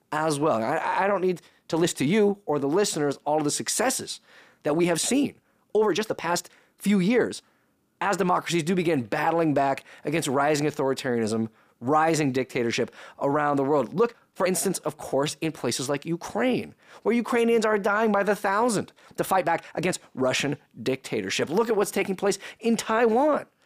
as well i, I don't need to list to you or the listeners all the successes that we have seen over just the past few years as democracies do begin battling back against rising authoritarianism rising dictatorship around the world look for instance, of course, in places like Ukraine, where Ukrainians are dying by the thousand to fight back against Russian dictatorship. Look at what's taking place in Taiwan,